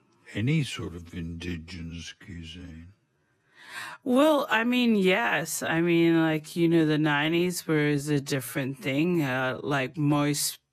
any sort of indigenous cuisine. Well, I mean, yes. I mean, like, you know, the 90s was a different thing. Uh, like, most